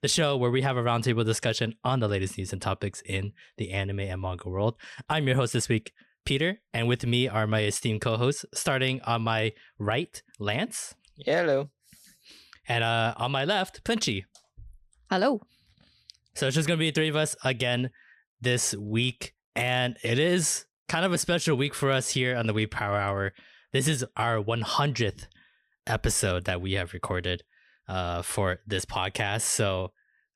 the show where we have a roundtable discussion on the latest news and topics in the anime and manga world. I'm your host this week. Peter, and with me are my esteemed co-hosts. Starting on my right, Lance. Yeah, hello. And uh, on my left, Pinchy. Hello. So it's just gonna be three of us again this week, and it is kind of a special week for us here on the We Power Hour. This is our one hundredth episode that we have recorded uh, for this podcast. So